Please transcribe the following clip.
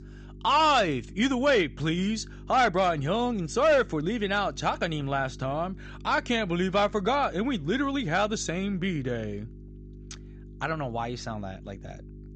I either way, please. Hi Brian Young, and sorry for leaving out Chakanim last time. I can't believe I forgot, and we literally have the same B-Day. I don't know why you sound that like that.